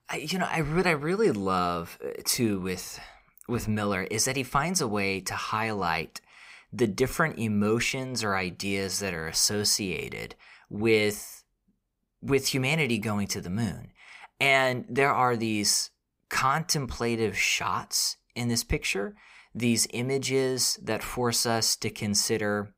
I, you know, I, what I really love too with with Miller is that he finds a way to highlight the different emotions or ideas that are associated with with humanity going to the moon, and there are these contemplative shots in this picture these images that force us to consider